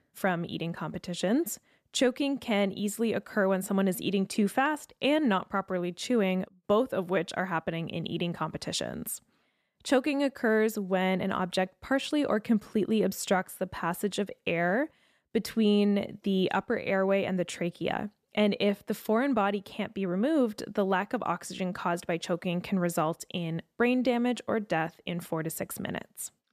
from eating competitions. Choking can easily occur when someone is eating too fast and not properly chewing, both of which are happening in eating competitions. Choking occurs when an object partially or completely obstructs the passage of air between the upper airway and the trachea. And if the foreign body can't be removed, the lack of oxygen caused by choking can result in brain damage or death in four to six minutes.